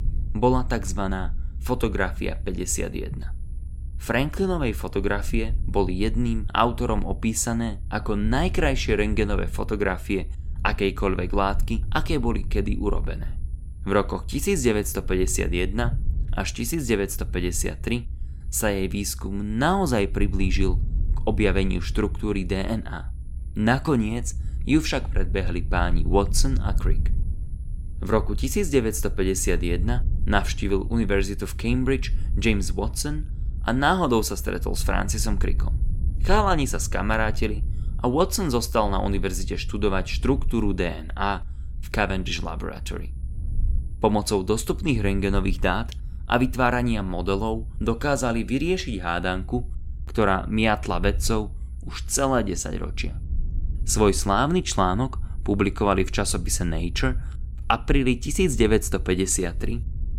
bola tzv. Fotografia 51. Franklinovej fotografie boli jedným autorom opísané ako najkrajšie Rengenové fotografie akejkoľvek látky, aké boli kedy urobené. V rokoch 1951 až 1953 sa jej výskum naozaj priblížil k objaveniu štruktúry DNA. Nakoniec ju však predbehli páni Watson a Crick. V roku 1951 navštívil University of Cambridge James Watson a náhodou sa stretol s Francisom Crickom. Chalani sa skamarátili a Watson zostal na univerzite študovať štruktúru DNA v Cavendish Laboratory. Pomocou dostupných rengenových dát a vytvárania modelov dokázali vyriešiť hádanku, ktorá miatla vedcov už celé 10 ročia. Svoj slávny článok publikovali v časopise Nature v apríli 1953